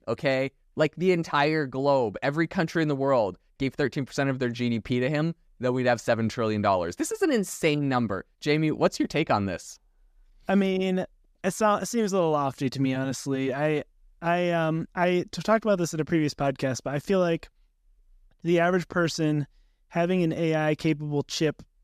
okay like the entire globe every country in the world gave 13% of their GDP to him though we'd have seven trillion dollars this is an insane number Jamie what's your take on this I mean it's not, it seems a little lofty to me honestly I I um, I talked about this in a previous podcast but I feel like the average person having an AI capable chip,